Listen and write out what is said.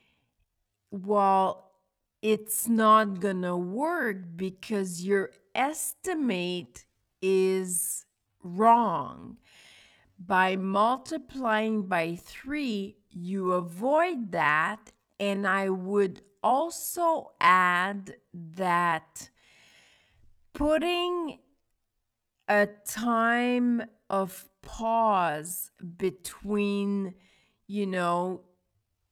well it's not gonna work because your estimate is wrong by multiplying by 3 you avoid that and i would also add that putting a time of pause between you know